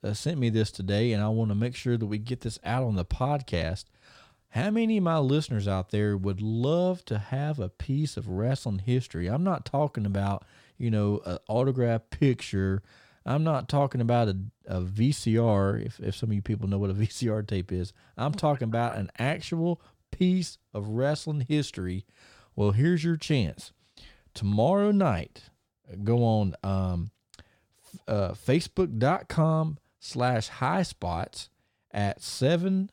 uh, sent me this today and i want to make sure that we get this out on the podcast how many of my listeners out there would love to have a piece of wrestling history i'm not talking about you know a autographed picture i'm not talking about a, a vcr if, if some of you people know what a vcr tape is i'm talking about an actual piece of wrestling history well here's your chance tomorrow night go on um, f- uh, facebook.com slash highspots at 7